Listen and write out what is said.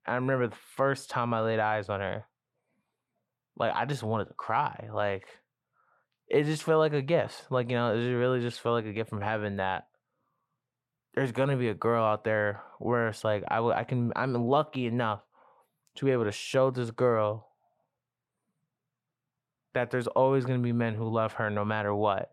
I remember the first time I laid eyes on her, like I just wanted to cry. Like it just felt like a gift. Like, you know, it just really just felt like a gift from heaven that there's going to be a girl out there where it's like I, I can, I'm lucky enough to be able to show this girl that there's always going to be men who love her no matter what